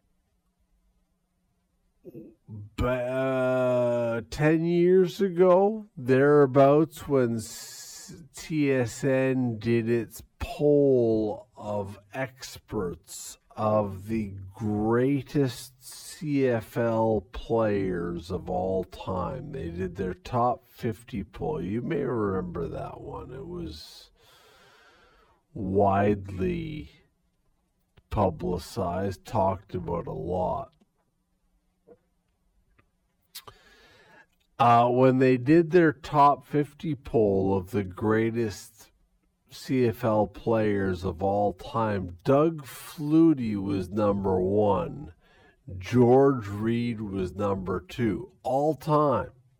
Uh, 10 years ago, thereabouts, when TSN did its poll of experts of the greatest CFL players of all time, they did their top 50 poll. You may remember that one. It was widely publicized, talked about a lot. Uh, when they did their top 50 poll of the greatest CFL players of all time, Doug Flutie was number one, George Reed was number two, all time.